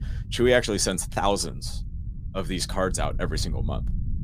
Chewy actually sends thousands of these cards out every single month.